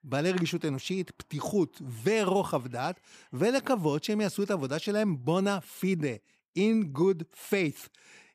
בעלי רגישות אנושית, פתיחות ורוחב דעת, ולקוות שהם יעשו את העבודה שלהם בונה פידה, in good faith.